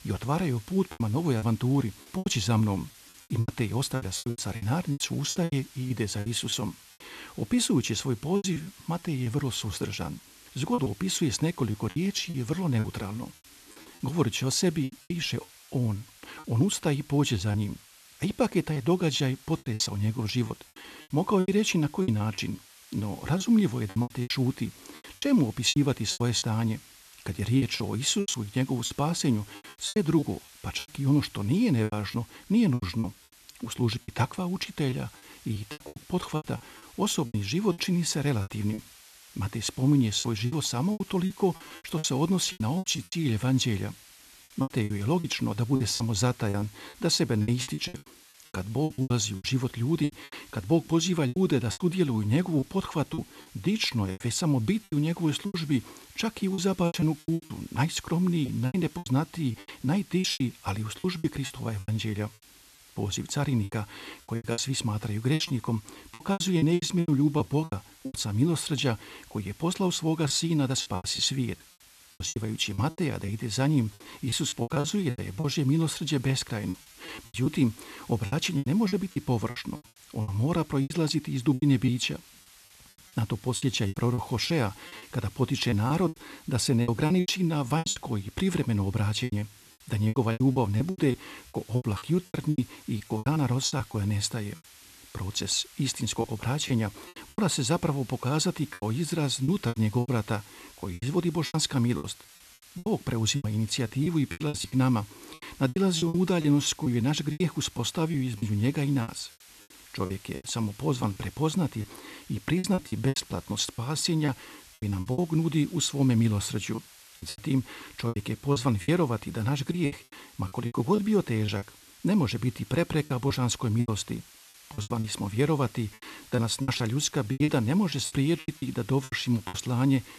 i otvaraju put prema novoj avanturi. poći za mnom! I Matej ostavlja svoju carinarnicu, ustaje i ide za Isusom. Opisujući svoj poziv, Matej je vrlo sustržan. Zgodu opisuje s nekoliko riječi je vrlo neutralno govoreći o sebi, piše on. On usta i pođe za njim. A ipak je taj događaj potresao njegov život. Mogao je i reći na koji način. No, razumljivo je da mate šuti. Čemu opisivati svoje stanje? Kad je riječ o Isusu i njegovu spasenju, sve drugo, pa čak i ono što nije nevažno, nije nužno. U službi takva učitelja i takvog pothvata, osobni život čini se relativnim. Matej spominje svoj život samo u toliko što se odnosi na opći cilj evanđelja. Mateju je logično da bude samozatajan, da sebe ne ističe. Kad Bog ulazi u život ljudi, kad Bog poziva ljude da sudjeluju njegovu pothvatu, dično je već samo biti u njegovoj službi, čak i u zabačenu kutu, najskromniji, najnepoznatiji, najtiši, ali u službi Kristova evanđelja. Poziv carinika, kojega svi smatraju grešnikom, pokazuje neizmjenu ljubav Boga, oca milosrđa, koji je poslao svoga sina da spasi svijet. Pozivajući Mateja da ide za njim, Isus pokazuje da je Božje milosrđe beskrajno. Međutim, obraćenje ne može biti površno. Ono mora proizlaziti iz dubine bića. Na to posjeća i prorok Hošeja kada potiče narod da se ne ograniči na vanjsko i privremeno obraćanje da njegova ljubav ne bude ko oblak jutarnji i ko rana rosa koja nestaje. Proces istinskog obraćenja mora se zapravo pokazati kao izraz nutarnjeg obrata koji izvodi božanska milost. Bog preuzima inicijativu i prilazi k nama, nadilazi on udaljenost koju je naš grijeh uspostavio između njega i nas. Čovjek je samo pozvan prepoznati i priznati besplatnost spasenja koji nam Bog nudi u svome milosrđu. Zatim, čovjek je pozvan vjerovati da naš grijeh, ma koliko god bio težak, ne može biti prepreka božanskoj milosti. Pozvani smo vjerovati da nas naša ljudska bijeda ne može spriječiti da dovršimo poslanje